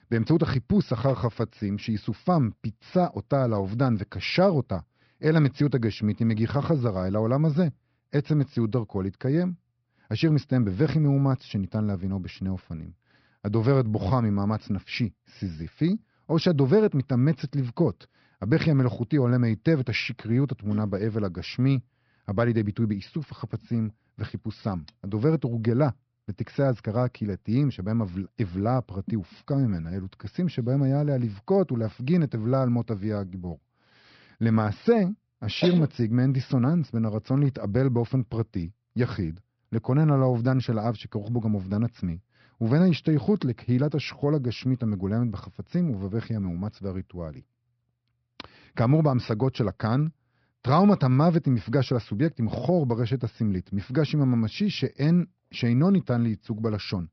באמצעות החיפוש אחר חפצים שאיסופם פיצה אותה על האובדן וקשר אותה אל המציאות הגשמית היא מגיחה חזרה אל העולם הזה. עצם מציאות דרכו להתקיים. השיר מסתיים בבכי מאומץ שניתן להבינו בשני אופנים. הדוברת בוכה ממאמץ נפשי סיזיפי, או שהדוברת מתאמצת לבכות. הבכי המלאכותי עולם היטב את השקריות הטמונה באבל הגשמי, הבא לידי ביטוי באיסוף החפצים וחיפושם. הדוברת הורגלה לטקסי האזכרה הקהילתיים שבהם אבלה הפרטי הופקה ממנה, אלו טקסים שבהם היה עליה לבכות ולהפגין את אבלה על מות אביה הגיבור. למעשה, השיר מציג מעין דיסוננס בין הרצון להתאבל באופן פרטי, יחיד, לקונן על האובדן של האב שכרוך בו גם אובדן עצמי, ובין ההשתייכות לקהילת השכול הגשמית המגולמת בחפצים ובבכי המאומץ והריטואלי. כאמור בהמשגות של הקאן, טראומת המוות היא מפגש של הסובייקט עם חור ברשת הסמלית, מפגש עם הממשי שאין, שאינו ניתן לייצוג בלשון.